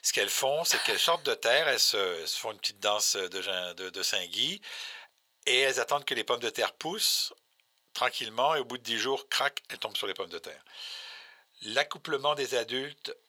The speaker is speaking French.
ce qu'elles font, c'est qu'elles sortent de terre, elles se, elles se font une petite danse de, de, de Saint-Guy et elles attendent que les pommes de terre poussent tranquillement et au bout de 10 jours, crac, elles tombent sur les pommes de terre. L'accouplement des adultes